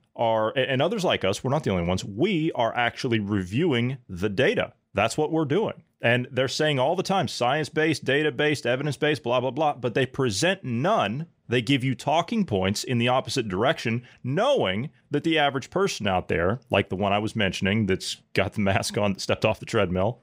are and others like us we're not the only ones we are actually reviewing the data that's what we're doing and they're saying all the time science based, data based, evidence based, blah, blah, blah. But they present none. They give you talking points in the opposite direction, knowing that the average person out there, like the one I was mentioning, that's got the mask on, stepped off the treadmill.